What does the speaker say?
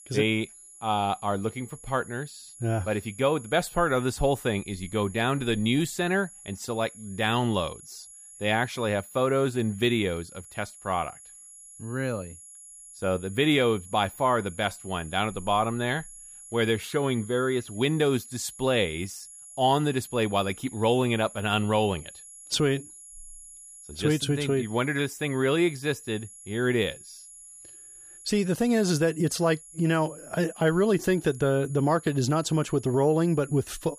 They uh, are looking for partners, yeah. but if you go, the best part of this whole thing is you go down to the news center and select downloads. They actually have photos and videos of test product. Really? So the video is by far the best one down at the bottom there, where they're showing various Windows displays on the display while they keep rolling it up and unrolling it. Sweet. So just sweet, sweet, thing, sweet. If you wondered if this thing really existed. Here it is. See, the thing is, is that it's like, you know, I, I really think that the, the market is not so much with the rolling, but with f-